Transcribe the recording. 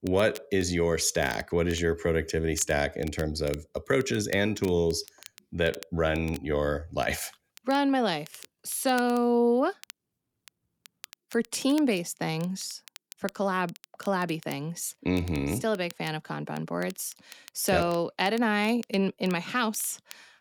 what is your stack what is your productivity stack in terms of approaches and tools that run your life run my life so for team-based things for collab collabby things mm-hmm. still a big fan of kanban boards so yep. ed and i in, in my house